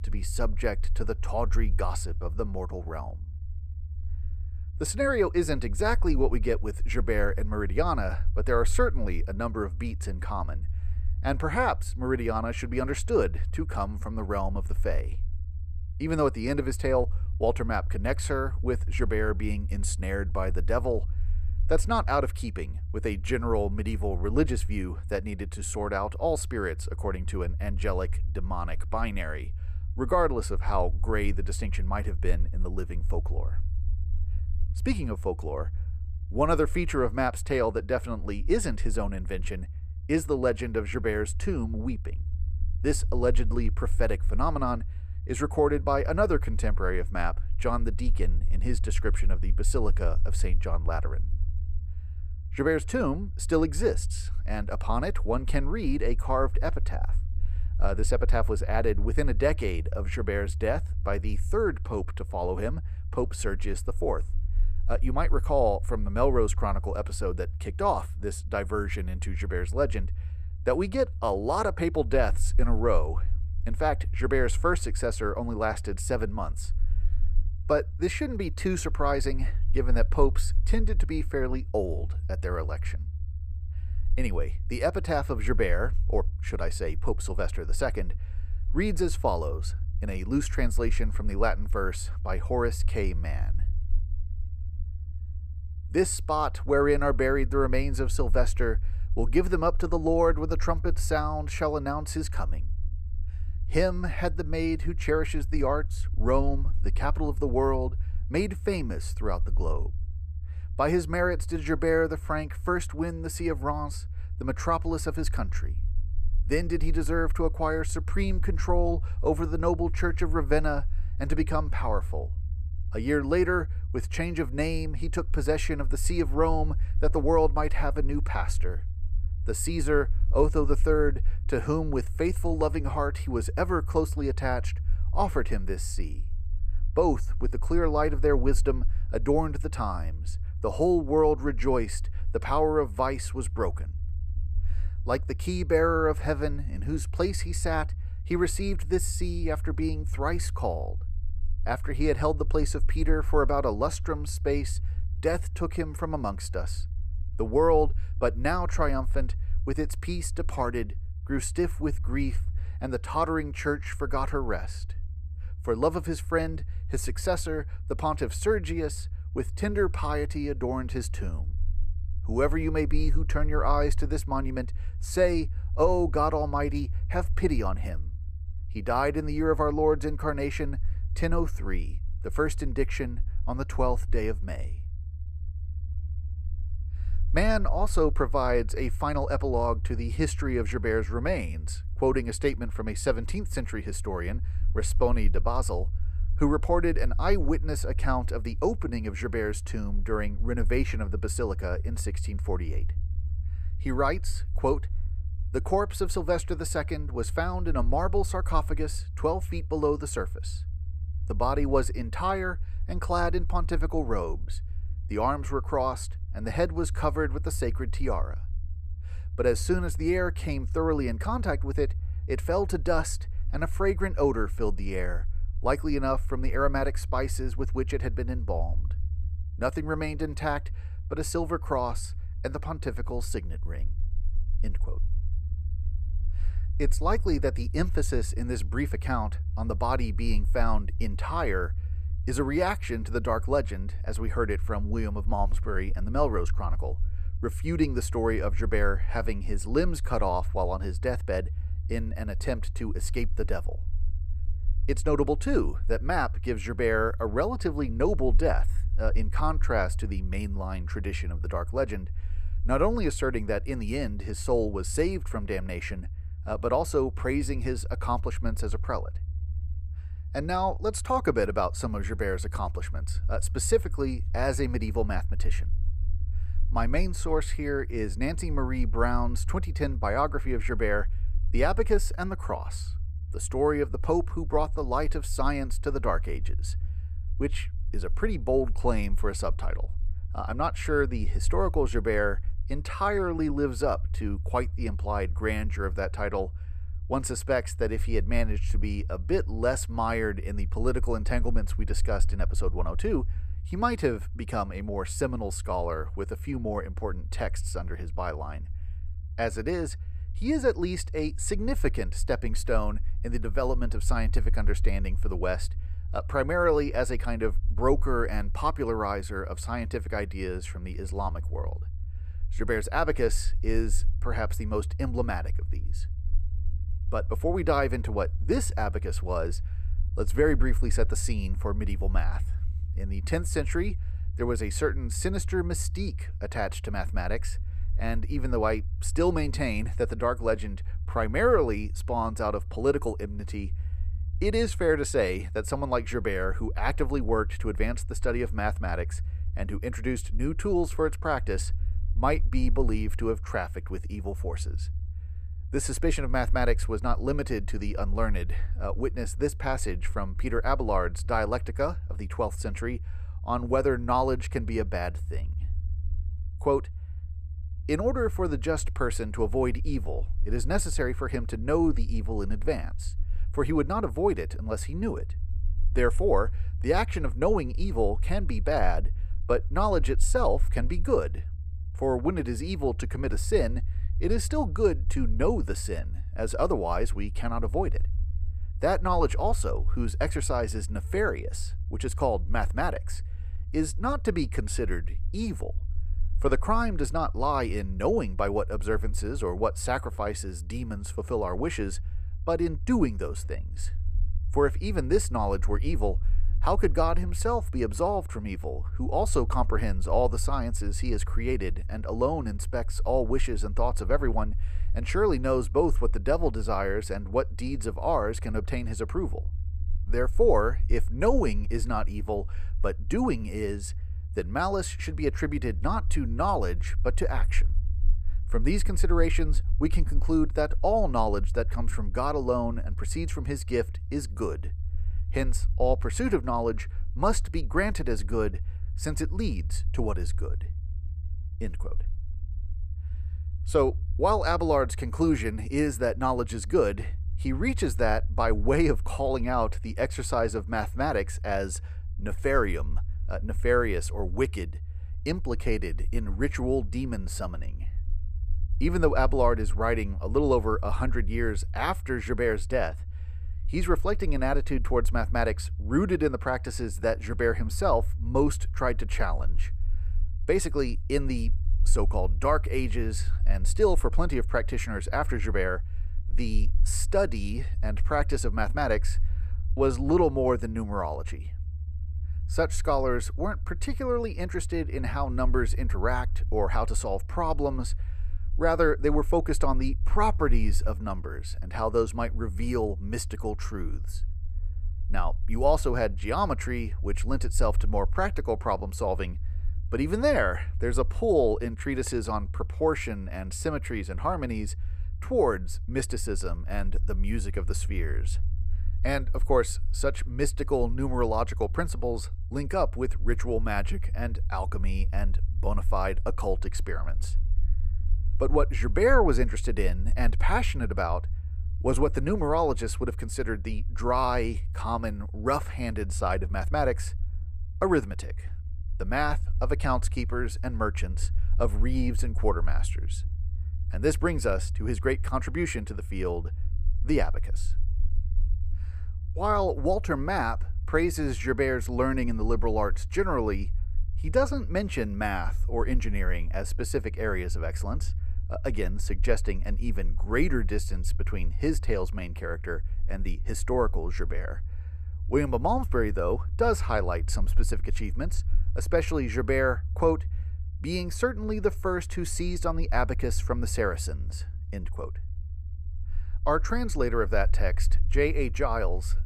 to be subject to the tawdry gossip of the mortal realm. The scenario isn't exactly what we get with Gerbert and Meridiana, but there are certainly a number of beats in common, and perhaps Meridiana should be understood to come from the realm of the Fae. Even though at the end of his tale, walter map connects her with gerbert being ensnared by the devil that's not out of keeping with a general medieval religious view that needed to sort out all spirits according to an angelic demonic binary regardless of how gray the distinction might have been in the living folklore. speaking of folklore one other feature of map's tale that definitely isn't his own invention is the legend of gerbert's tomb weeping this allegedly prophetic phenomenon is recorded by another contemporary of map, John the Deacon, in his description of the Basilica of St. John Lateran. Gerbert's tomb still exists, and upon it one can read a carved epitaph. Uh, this epitaph was added within a decade of Gerbert's death by the third pope to follow him, Pope Sergius IV. Uh, you might recall from the Melrose Chronicle episode that kicked off this diversion into Gerbert's legend that we get a lot of papal deaths in a row in fact, Gerbert's first successor only lasted seven months. But this shouldn't be too surprising, given that popes tended to be fairly old at their election. Anyway, the epitaph of Gerbert, or should I say Pope Sylvester II, reads as follows in a loose translation from the Latin verse by Horace K. Mann This spot wherein are buried the remains of Sylvester will give them up to the Lord when the trumpet's sound shall announce his coming. Him had the maid who cherishes the arts, Rome, the capital of the world, made famous throughout the globe. By his merits did Gerbert the Frank first win the see of Reims, the metropolis of his country; then did he deserve to acquire supreme control over the noble church of Ravenna and to become powerful; a year later, with change of name, he took possession of the see of Rome that the world might have a new pastor. The Caesar, Otho the Third, to whom with faithful loving heart he was ever closely attached, offered him this sea. Both, with the clear light of their wisdom, adorned the times. The whole world rejoiced. The power of vice was broken. Like the key-bearer of heaven, in whose place he sat, he received this sea after being thrice called. After he had held the place of Peter for about a lustrum space, death took him from amongst us. The world, but now triumphant, with its peace departed, grew stiff with grief, and the tottering church forgot her rest. For love of his friend, his successor, the Pontiff Sergius, with tender piety adorned his tomb. Whoever you may be who turn your eyes to this monument, say, O oh God Almighty, have pity on him! He died in the year of our Lord's incarnation, 1003, the first indiction, on the twelfth day of May. Mann also provides a final epilogue to the history of Gerbert's remains, quoting a statement from a 17th century historian, Responi de Basel, who reported an eyewitness account of the opening of Gerbert's tomb during renovation of the basilica in 1648. He writes, quote, The corpse of Sylvester II was found in a marble sarcophagus 12 feet below the surface. The body was entire and clad in pontifical robes, the arms were crossed, and the head was covered with the sacred tiara. But as soon as the air came thoroughly in contact with it, it fell to dust, and a fragrant odor filled the air, likely enough from the aromatic spices with which it had been embalmed. Nothing remained intact but a silver cross and the pontifical signet ring. It's likely that the emphasis in this brief account on the body being found entire. Is a reaction to the dark legend, as we heard it from William of Malmesbury and the Melrose Chronicle, refuting the story of Gerbert having his limbs cut off while on his deathbed in an attempt to escape the devil. It's notable too that Map gives Gerbert a relatively noble death, uh, in contrast to the mainline tradition of the dark legend. Not only asserting that in the end his soul was saved from damnation, uh, but also praising his accomplishments as a prelate and now let's talk a bit about some of gerbert's accomplishments uh, specifically as a medieval mathematician my main source here is nancy marie brown's 2010 biography of gerbert the abacus and the cross the story of the pope who brought the light of science to the dark ages which is a pretty bold claim for a subtitle uh, i'm not sure the historical gerbert entirely lives up to quite the implied grandeur of that title one suspects that if he had managed to be a bit less mired in the political entanglements we discussed in episode 102, he might have become a more seminal scholar with a few more important texts under his byline. As it is, he is at least a significant stepping stone in the development of scientific understanding for the West, uh, primarily as a kind of broker and popularizer of scientific ideas from the Islamic world. Gerber's abacus is perhaps the most emblematic of these. But before we dive into what this abacus was, let's very briefly set the scene for medieval math. In the 10th century, there was a certain sinister mystique attached to mathematics, and even though I still maintain that the dark legend primarily spawns out of political enmity, it is fair to say that someone like Gerbert, who actively worked to advance the study of mathematics and who introduced new tools for its practice, might be believed to have trafficked with evil forces. The suspicion of mathematics was not limited to the unlearned. Uh, witness this passage from Peter Abelard's Dialectica of the Twelfth Century on whether knowledge can be a bad thing. Quote In order for the just person to avoid evil, it is necessary for him to know the evil in advance, for he would not avoid it unless he knew it. Therefore, the action of knowing evil can be bad, but knowledge itself can be good. For when it is evil to commit a sin, it is still good to know the sin, as otherwise we cannot avoid it. That knowledge also, whose exercise is nefarious, which is called mathematics, is not to be considered evil, for the crime does not lie in knowing by what observances or what sacrifices demons fulfill our wishes, but in doing those things. For if even this knowledge were evil, how could God Himself be absolved from evil, who also comprehends all the sciences He has created, and alone inspects all wishes and thoughts of everyone, and surely knows both what the devil desires and what deeds of ours can obtain His approval? Therefore, if knowing is not evil, but doing is, then malice should be attributed not to knowledge, but to action. From these considerations, we can conclude that all knowledge that comes from God alone and proceeds from His gift is good. Hence, all pursuit of knowledge must be granted as good, since it leads to what is good. End quote. So, while Abelard's conclusion is that knowledge is good, he reaches that by way of calling out the exercise of mathematics as nefarium, uh, nefarious or wicked, implicated in ritual demon summoning. Even though Abelard is writing a little over a hundred years after Gerbert's death he's reflecting an attitude towards mathematics rooted in the practices that gerbert himself most tried to challenge. basically in the so called dark ages and still for plenty of practitioners after gerbert the study and practice of mathematics was little more than numerology such scholars weren't particularly interested in how numbers interact or how to solve problems. Rather, they were focused on the properties of numbers and how those might reveal mystical truths. Now, you also had geometry, which lent itself to more practical problem solving, but even there, there's a pull in treatises on proportion and symmetries and harmonies towards mysticism and the music of the spheres. And, of course, such mystical numerological principles link up with ritual magic and alchemy and bona fide occult experiments. But what Gerbert was interested in and passionate about was what the numerologists would have considered the dry, common, rough-handed side of mathematics, arithmetic, the math of accounts keepers and merchants, of reeves and quartermasters. And this brings us to his great contribution to the field, the abacus. While Walter Mapp praises Gerbert's learning in the liberal arts generally, he doesn't mention math or engineering as specific areas of excellence. Uh, again, suggesting an even greater distance between his tale's main character and the historical Gerbert. William of Malmesbury, though, does highlight some specific achievements, especially Gerbert, being certainly the first who seized on the abacus from the Saracens. End quote. Our translator of that text, J. A. Giles,